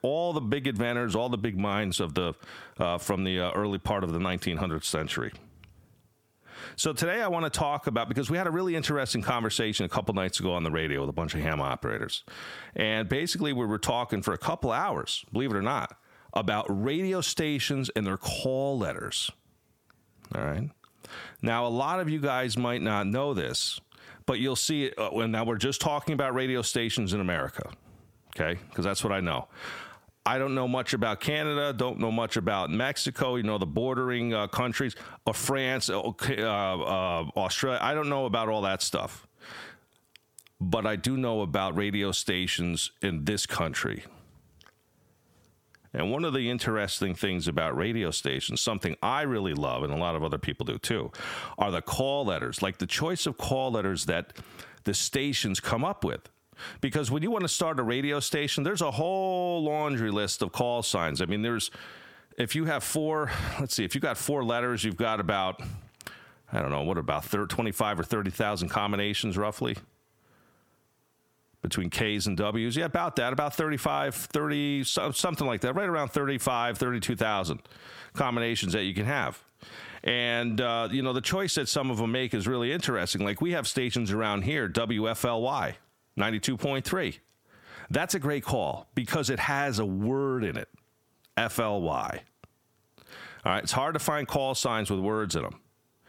all the big inventors, all the big minds of the uh, from the uh, early part of the 1900th century so today i want to talk about because we had a really interesting conversation a couple nights ago on the radio with a bunch of ham operators and basically we were talking for a couple hours believe it or not about radio stations and their call letters all right now a lot of you guys might not know this but you'll see it, and now we're just talking about radio stations in america okay because that's what i know i don't know much about canada don't know much about mexico you know the bordering uh, countries or France, uh, uh, Australia. I don't know about all that stuff. But I do know about radio stations in this country. And one of the interesting things about radio stations, something I really love, and a lot of other people do too, are the call letters, like the choice of call letters that the stations come up with. Because when you want to start a radio station, there's a whole laundry list of call signs. I mean, there's if you have four, let's see, if you've got four letters, you've got about, I don't know, what about 30, 25 or 30,000 combinations, roughly, between Ks and Ws? Yeah, about that, about 35, 30, something like that, right around 35, 32,000 combinations that you can have. And, uh, you know, the choice that some of them make is really interesting. Like we have stations around here, WFLY 92.3. That's a great call because it has a word in it, FLY. All right, it's hard to find call signs with words in them.